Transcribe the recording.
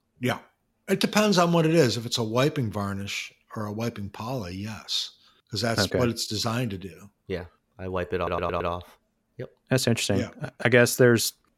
Yeah. It depends on what it is. If it's a wiping varnish or a wiping poly, yes, because that's okay. what it's designed to do. Yeah, I wipe it off. Yep, that's interesting. Yeah. I guess there's